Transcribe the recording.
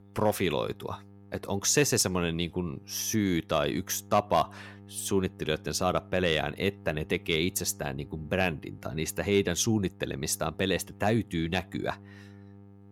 profiloitua? Et onko se se semmoinen niin kuin syy tai yksi tapa suunnittelijoiden saada pelejään, että ne tekee itsestään niin brändin tai niistä heidän suunnittelemistaan peleistä täytyy näkyä?